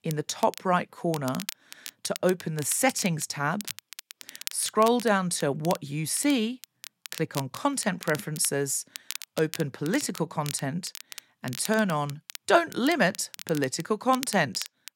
in the top right corner to open the settings tab, scroll down to what you see. Click on content preferences, open political content, and turn on don't limit political content.